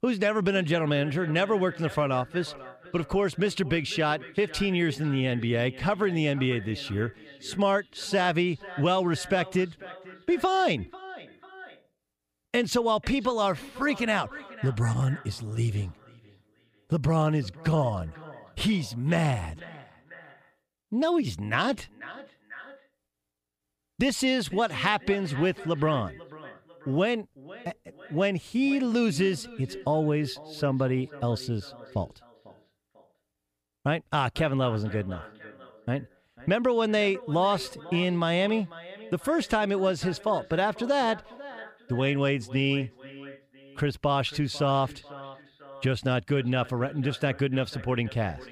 who's never been a general manager, never worked in the front office. But of course, Mr. Big Shot, 15 years in the NBA, covering the NBA this year, smart, savvy, well respected, be fine. And so while people are freaking out, LeBron is leaving. LeBron is gone. He's mad. No, he's not. This is what happens with LeBron. When, when he loses, it's always somebody else's fault. Right, ah, Kevin Love wasn't good enough. Right, remember when they lost in Miami? The first time it was his fault, but after that, Dwayne Wade's knee, Chris Bosh too soft, just not good enough, or just not good enough supporting cast.